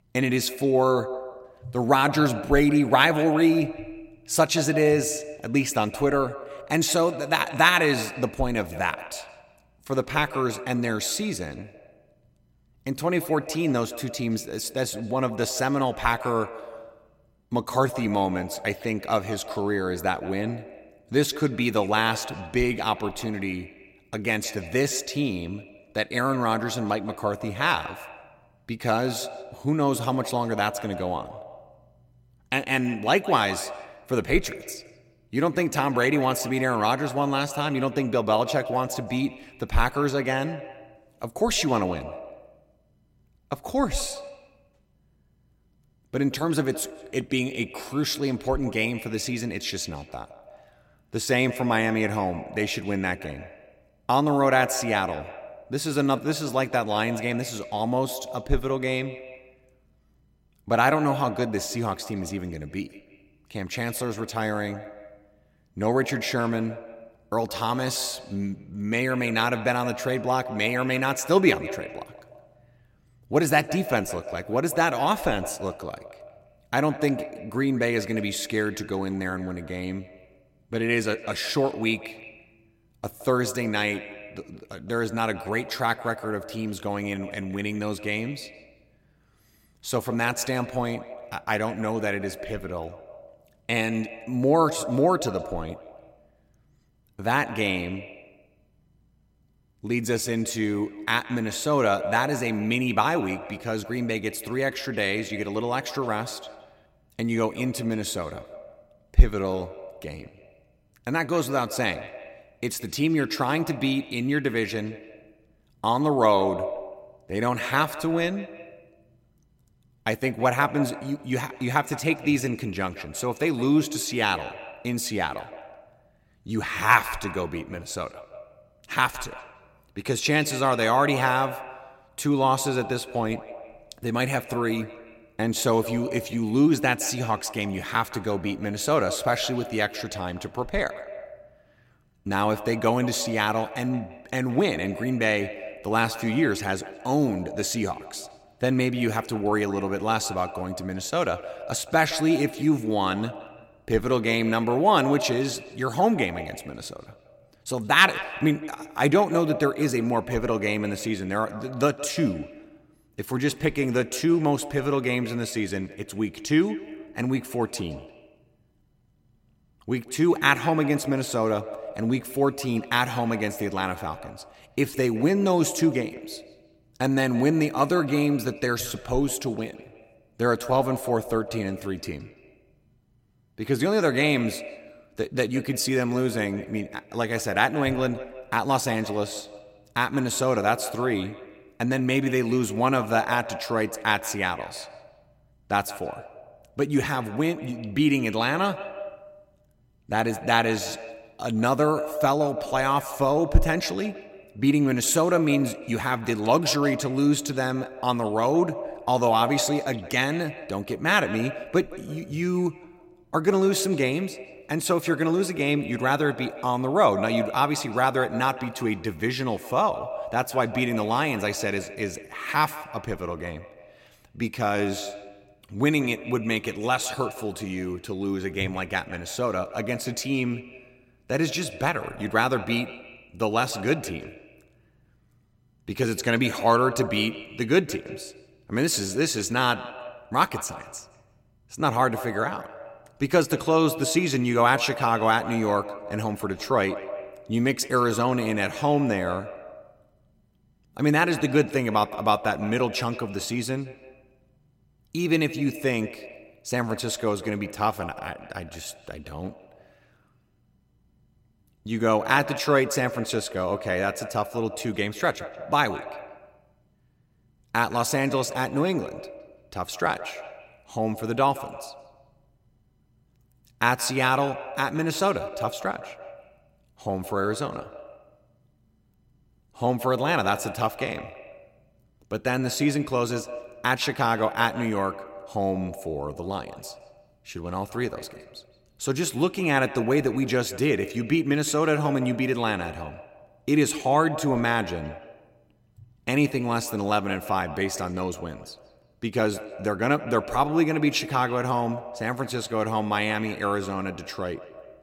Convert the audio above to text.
and it is for the Rogers Brady rivalry, such as it is, at least on Twitter. And so that that is the point of that. For the Packers and their season, in 2014, those two teams, that's one of the seminal Packer McCarthy moments, I think, of his career is that win. This could be the last big opportunity against this team that Aaron Rodgers and Mike McCarthy have, because who knows how much longer that's going to go on. And, and likewise for the Patriots. You don't think Tom Brady wants to beat Aaron Rodgers one last time? You don't think Bill Belichick wants to beat the Packers again? Of course you want to win. Of course. But in terms of its it being a crucially important game for the season, it's just not that. The same for Miami at home; they should win that game. On the road at Seattle, this is enough, This is like that Lions game. This is almost a pivotal game. But I don't know how good this Seahawks team is even going to be. Cam Chancellor is retiring. No Richard Sherman. Earl Thomas may or may not have been on the trade block, may or may not still be on the trade block. What does that defense look like? What does that offense look like? I don't think Green Bay is going to be scared to go in there and win a game, but it is a, a short week, a Thursday night. There is not a great track record of teams going in and winning those games. So, from that standpoint, I don't know that it is pivotal. And more, more to the point, that game leads us into at Minnesota. That is a mini bye week because Green Bay gets three extra days. You get a little extra rest and you go into Minnesota. Pivotal game. And that goes without saying it's the team you're trying to beat in your division on the road, they don't have to win i think what happens you you, ha- you have to take these in conjunction so if they lose to seattle in seattle you have to go beat minnesota have to because chances are they already have two losses at this point they might have three and so if you if you lose that seahawks game you have to go beat minnesota especially with the extra time to prepare now if they go into seattle and, and win and green bay the last few years has owned the seahawks then maybe you have to worry a little bit less about going to Minnesota, especially if you've won pivotal game number one, which is your home game against Minnesota. So, that I mean, I don't know that there is a more pivotal game in the season. There are th- the two, if we're just picking the two most pivotal games in the season, it's week two and week 14. Week two at home against Minnesota, and week 14 at home against the Atlanta Falcons. If they win those two games, and then win the other games that they're supposed to win. They're a 12 and 4, 13 and 3 team. Because the only other games that, that you could see them losing, I mean, like I said, at New England, at Los Angeles, at Minnesota, that's three. And then maybe they lose one of the at Detroit's, at Seattle's. That's four. But you have win beating Atlanta. That is That is another fellow playoff foe potentially. Beating Minnesota means you have the luxury to lose to them on the road. Although, obviously, again, don't get mad at me, but you, you are going to lose some games, and so if you're going to lose a game, you'd rather it be on the road. Now, you'd obviously rather it not be to a divisional foe. That's why beating the Lions, I said, is is half a pivotal game because winning it would make it less hurtful to you to lose a game like at Minnesota against a team that is just better. You'd rather beat the less good team. Because it's gonna be harder to beat the good teams. I mean, this is this is not rocket science. It's not hard to figure out. Because to close the season, you go at Chicago, at New York, and home for Detroit. You mix Arizona in at home there. I mean, that is the good thing about about that middle chunk of the season. Even if you think San Francisco is gonna to be tough, and I, I just I don't you go at detroit san francisco okay that's a tough little two game stretch bye week at los angeles at new england tough stretch home for the dolphins at seattle at minnesota tough stretch home for arizona home for atlanta that's a tough game but then the season closes at chicago at new york home for the lions should win all three of those games so just looking at it the way that we just did, if you beat Minnesota at home and you beat Atlanta at home, it is hard to imagine anything less than 11 and 5 based on those wins. Because they're going to they're probably going to beat Chicago at home, San Francisco at home, Miami, Arizona, Detroit.